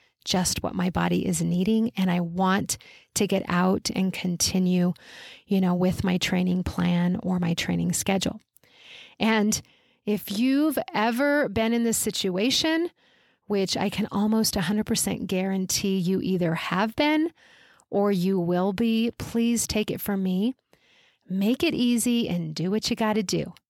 just what my body is needing. And I want to get out and continue, you know, with my training plan or my training schedule. And if you've ever been in this situation, which I can almost 100% guarantee you either have been or you will be. Please take it from me. Make it easy and do what you gotta do.